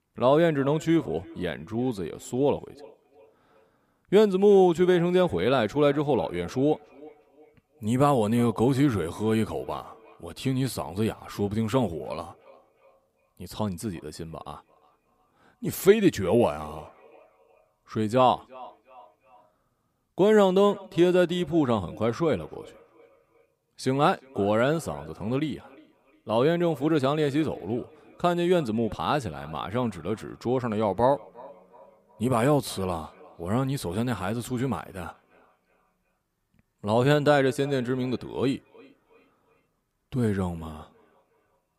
老院只能屈服，眼珠子也缩了回去。院子木去卫生间回来，出来之后，老院说：“你把我那个枸杞水喝一口吧，我听你嗓子哑，说不定上火了。你操你自己的心吧啊！你非得撅我呀！睡觉。”关上灯，贴在地铺上，很快睡了过去。醒来，果然嗓子疼得厉害。老院正扶着墙练习走路，看见院子木爬起来，马上指了指桌上的药包：“你把药吃了。”我让你手下那孩子出去买的。老天带着先见之明的得意。对症吗